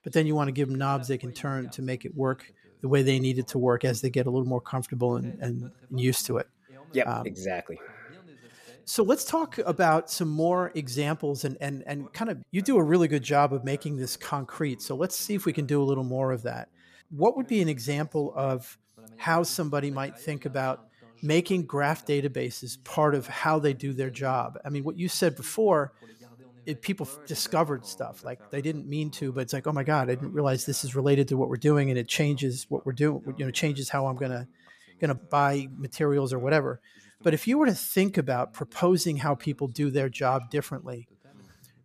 But then you want to give them knobs they can turn to make it work the way they need it to work as they get a little more comfortable and, and used to it. Yeah, um, exactly. So let's talk about some more examples and and and kind of you do a really good job of making this concrete. So let's see if we can do a little more of that. What would be an example of how somebody might think about? making graph databases part of how they do their job. I mean what you said before, if people f- discovered stuff like they didn't mean to, but it's like oh my god, I didn't realize this is related to what we're doing and it changes what we're doing, you know, changes how I'm going to going to buy materials or whatever. But if you were to think about proposing how people do their job differently